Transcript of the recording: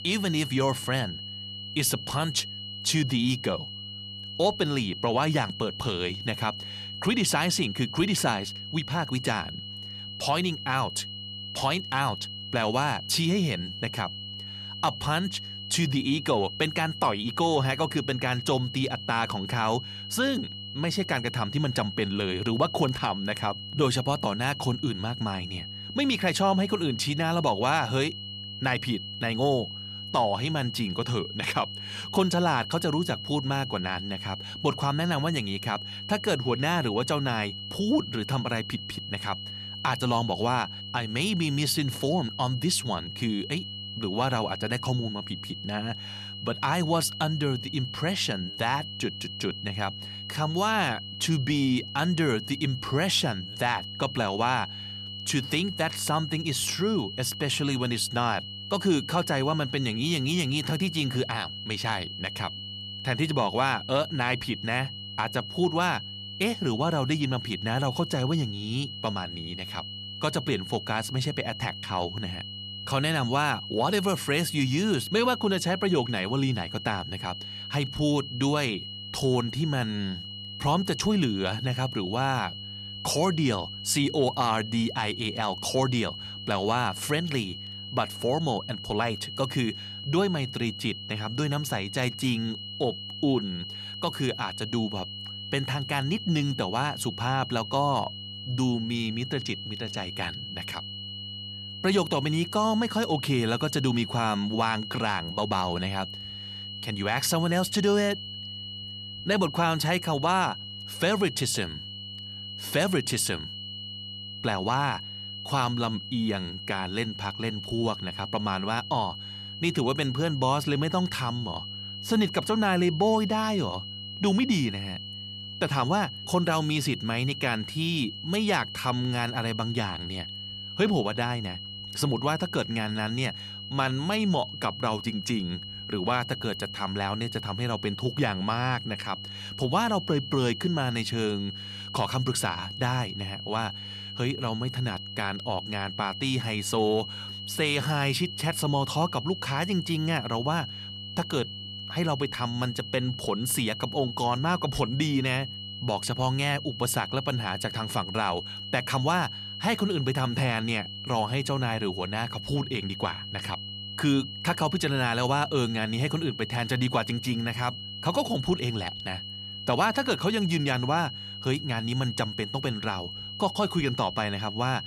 even if your friend is a punch to the ego openly เปลว่าอย่างเปิดเผยนะครับ criticizing คือ criticize วิพากษ์วิจารณ์ pointing out point out แปลว่าชี้ให้เห็นนะครับ a punch to the ego เป็นการต่อยอีโกฮะก็คือเป็นการโจมตีอัตาของเขาซึ่งไม่ใช่การกระทําที่มันจําเป็นเลยหรือว่าควรทานะครับโดยเฉพาะต่อหน้าคนอื่นมากมายเนี่ยไม่มีใครชอบให้คนอื่นชี้หน้าแล้วบอกว่าเฮ้ยนายผิดนายโง่ต่อให้มันจริงก็เถอะนะครับคนฉลาดเขาจะรู้จักพูดมากกว่านั้นนะครับบทความแนะนาว่าอย่างนี้ครับถ้าเกิดหัวหน้าหรือว่าเจ้านายพูดหรือทําอะไรผิดผิดนะครับอาจจะลองบอกว่า I may be misinformed on this one คือเอ้หรือว่าเราอาจจะได้ข้อมูลมาผิดๆนะ but I was under the impression that จุดๆนะครับคำว่า to be under the impression that ก็แปลว่า to think that something is true especially when it's not ก็คือเข้าใจว่ามันเป็นอย่างนี้อย่างนี้อย่างนี้ทั้งที่จริงคืออ้าวไม่ใช่นะครับแทนที่จะบอกว่าเออนายผิดนะอาจจะพูดว่าเอ,อ๊ะหรือว่าเราได้ยินมาผิดนะเราเข้าใจว่าอย่างนี้ประมาณนี้นะครับก็จะเปลี่ยนโฟกัสไม่ใช่ไปแอตแทกเขานะฮะเขาแนะนำว่า whatever phrase you use ไม่ว่าคุณจะใช้ประโยคไหนวลีไหนก็ตามนะครับให้พูดด้วยโทนที่มันพร้อมจะช่วยเหลือนะครับหรือว่า cordial c o r d i a l cordial แปลว่า friendly but formal and polite ก็คือด้วยไมยตรีจิตนะครับด้วยน้ำใสใจจริงอบอุ่นก็คืออาจจะดูแบบเป็นทางการนิดนึงแต่ว่าสุภาพแล้วก็ดูมีมิตรจิตมิตรใจกันนะครับประโยคต่อไปนี้ก็ไม่ค่อยโอเคแล้วก็จะดูมีความวางกลางเบาๆนะครับ Can you a s k s o m e o n e e l s e to do it ในบทความใช้คาว่า favoritism favoritism แปลว่าความลำเอียงการเล่นพักเล่นพวกนะครับประมาณว่าอ๋อ,อนี่ถือว่าเป็นเพื่อนบอสเลยไม่ต้องทำหรอสนิทกับเจ้านายเลยโบยได้หรอดูไม่ดีนะฮะแต่ถามว่าคนเรามีสิทธิ์ไหมในการที่ไม่อยากทำงานอะไรบางอย่างเนี่ยเฮ้ยผมว่าได้นะสมมติว่าถ้าเกิดงานนั้นเนี่ยมันไม่เหมาะกับเราจริงๆหรือว่าถ้าเกิดจะทําแล้วเนี่ยจะทําให้เราเป็นทุกอย่างมากนะครับผมว่าเราเปรยๆขึ้นมาในเชิงขอคําปรึกษาได้นะฮะว่าเฮ้ยเราไม่ถนัดการออกงานปาร์ตี้ไฮโซเซไฮชิดแชทสมอลท้อกับลูกค้าจริงๆเ่ะเราว่าถ้าเกิดให้เราไปทํามันจะเป็นผลเสียกับองค์กรมากกว่าผลดีนะบอกเฉพาะแง่อุปสรรคและปัญหาจากทางฝั่งเราแต่คําว่าให้คนอื่นไปทําแทนเนี่ยรอให้เจ้านายหรือหัวหน้าเขาพูดเองดีกว่านะครับคือถ้าเขาพิจนารณาแล้วว่าเอองานนี้ให้คนอื่นไปแทนจะดีกว่าจริงๆนะครับเขาก็คงพูดเองแหละนะแต่ว่าถ้าเกิดเขายังยืนยันว่าเฮ้ยงานนี้มันจําเป็นต้องเป็นเราก็ค่อยคุยกันต่อไปนะครับว่า